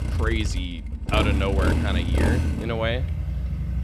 crazy out of nowhere kind of year in a way,